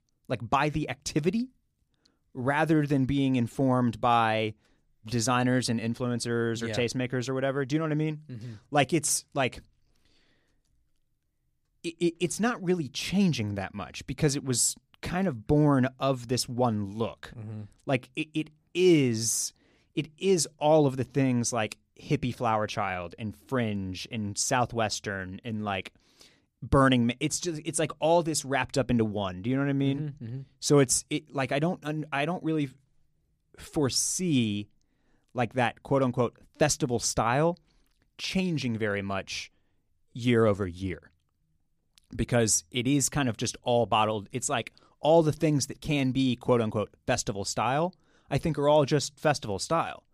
like by the activity rather than being informed by designers and influencers or yeah. tastemakers or whatever do you know what i mean mm-hmm. like it's like it, it, it's not really changing that much because it was kind of born of this one look. Mm-hmm. Like it, it is it is all of the things like hippie flower child and fringe and Southwestern and like burning it's just it's like all this wrapped up into one, do you know what I mean? Mm-hmm. So it's it, like I don't I don't really foresee like that quote unquote festival style changing very much year over year because it is kind of just all bottled it's like all the things that can be quote unquote festival style i think are all just festival style